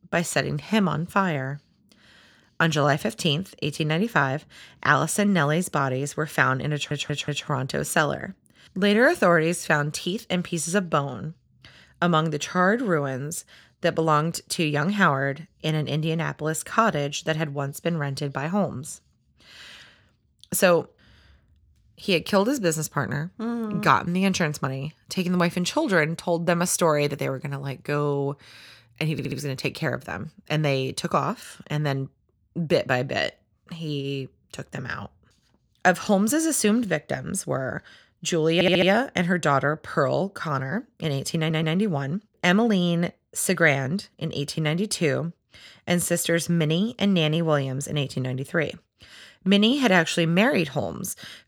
by setting him on fire. On July 15, 1895, Alice and Nellie's bodies were found in a Toronto cellar. Later, authorities found teeth and pieces of bone among the charred ruins that belonged to young Howard in an Indianapolis cottage that had once been rented by Holmes. So, he had killed his business partner, mm-hmm. gotten the insurance money, taken the wife and children, told them a story that they were going to like go and he was going to take care of them. And they took off. And then bit by bit, he took them out. Of Holmes's assumed victims were Julia and her daughter, Pearl Connor in 1891, Emmeline Segrand in 1892, and sisters Minnie and Nanny Williams in 1893. Minnie had actually married Holmes,